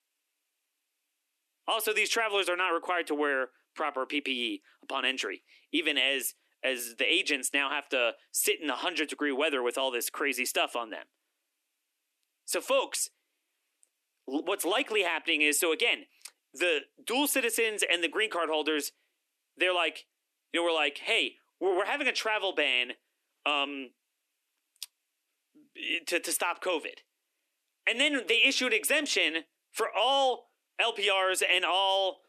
Also these travelers are not required to wear proper PPE upon entry even as as the agents now have to sit in the 100 degree weather with all this crazy stuff on them. So folks, l- what's likely happening is so again, the dual citizens and the green card holders they're like you know we're like hey, we're, we're having a travel ban um to, to stop COVID. And then they issue an exemption for all LPRs and all